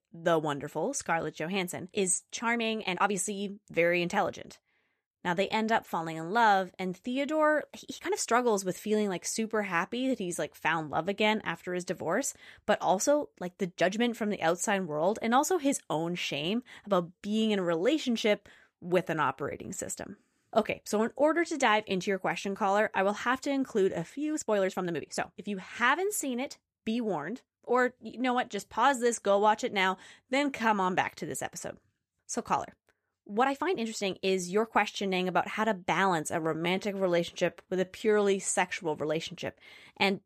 the wonderful Scarlett Johansson, is charming and obviously very intelligent. Now, they end up falling in love, and Theodore, he, he kind of struggles with feeling like super happy that he's like found love again after his divorce, but also like the judgment from the outside world and also his own shame about being in a relationship with an operating system. Okay. So in order to dive into your question, caller, I will have to include a few spoilers from the movie. So if you haven't seen it, be warned or you know what? Just pause this. Go watch it now. Then come on back to this episode. So caller, what I find interesting is your questioning about how to balance a romantic relationship with a purely sexual relationship and